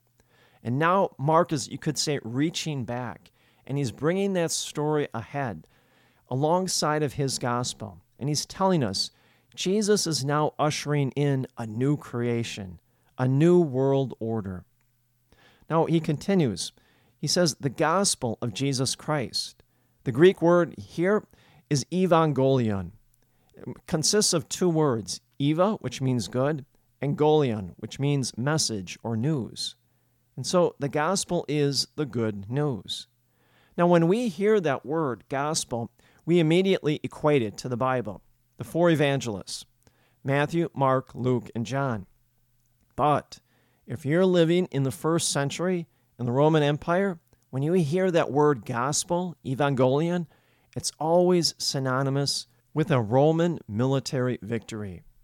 and now mark is you could say reaching back and he's bringing that story ahead alongside of his gospel and he's telling us jesus is now ushering in a new creation a new world order now he continues he says the gospel of jesus christ the greek word here is evangelion it consists of two words Eva, which means good, and Golion, which means message or news. And so the gospel is the good news. Now, when we hear that word gospel, we immediately equate it to the Bible, the four evangelists Matthew, Mark, Luke, and John. But if you're living in the first century in the Roman Empire, when you hear that word gospel, Evangelion, it's always synonymous with a Roman military victory.